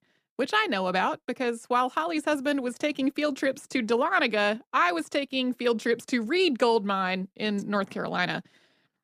Which I know about because while Holly's husband was taking field trips to Dahlonega, I was taking field trips to Reed Gold Mine in North Carolina.